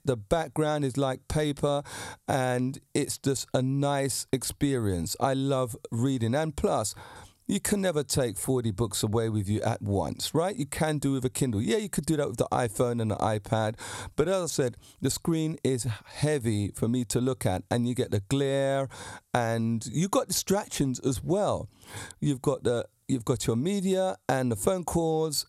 the background is like paper, and it's just a nice experience. I love reading. And plus, you can never take 40 books away with you at once, right? You can do it with a Kindle. Yeah, you could do that with the iPhone and the iPad. But as I said, the screen is heavy for me to look at, and you get the glare, and you've got distractions as well. You've got the You've got your media and the phone calls